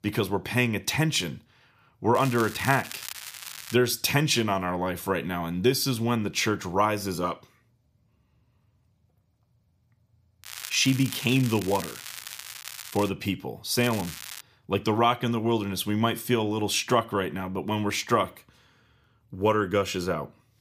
because we're paying attention. We're under attack. There's tension on our life right now. And this is when the church rises up. She became the water for the people. Salem, like the rock in the wilderness, we might feel a little struck right now, but when we're struck, water gushes out.